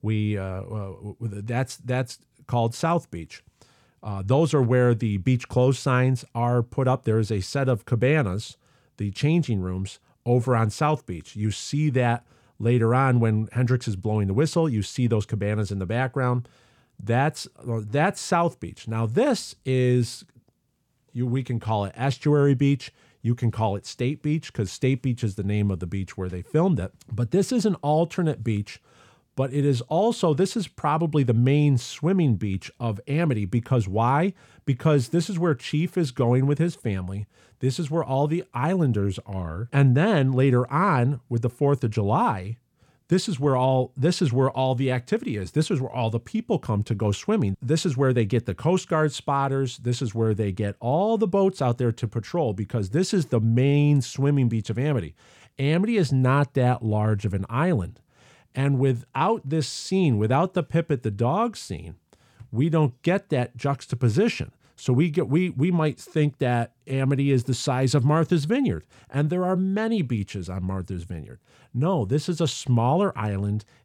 We uh, uh, that's that's called South Beach. Uh, those are where the beach close signs are put up. There is a set of cabanas, the changing rooms over on South Beach. You see that later on when Hendrix is blowing the whistle, you see those cabanas in the background. That's uh, that's South Beach. Now this is you. We can call it Estuary Beach. You can call it State Beach because State Beach is the name of the beach where they filmed it. But this is an alternate beach but it is also this is probably the main swimming beach of Amity because why? because this is where chief is going with his family. This is where all the islanders are. And then later on with the 4th of July, this is where all this is where all the activity is. This is where all the people come to go swimming. This is where they get the coast guard spotters. This is where they get all the boats out there to patrol because this is the main swimming beach of Amity. Amity is not that large of an island and without this scene without the Pip at the dog scene we don't get that juxtaposition so we get, we we might think that amity is the size of martha's vineyard and there are many beaches on martha's vineyard no this is a smaller island